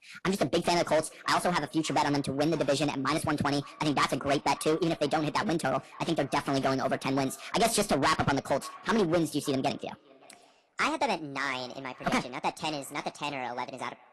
I'm just a big fan of the Colts. I also have a future bet on them to win the division at minus 120. I think that's a great bet, too. Even if they don't hit that win total, I think they're definitely going over 10 wins. I guess just to wrap up on the colts how many wins do you see them getting theo i had them at nine in my prediction okay. not that ten is not that ten or eleven is out of